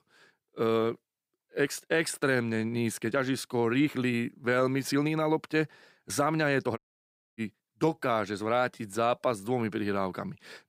Uh, Ext- extrémne nízke ťažisko, rýchly, veľmi silný na lopte. Za mňa je to hráč, dokáže zvrátiť zápas dvomi prihrávkami.